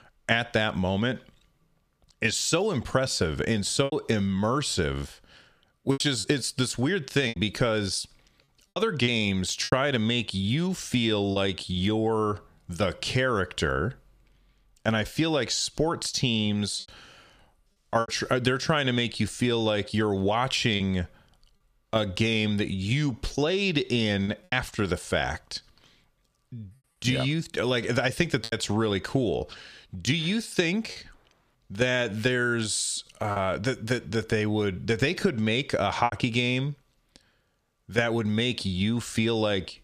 at that moment is so impressive and so immersive which is it's this weird thing because other games try to make you feel like you're the character and I feel like sports teams are they're trying to make you feel like you're watching a game that you played in after the fact. Do yeah. you like I think that that's really cool. Do you think that there's uh that that, that they would that they could make a hockey game that would make you feel like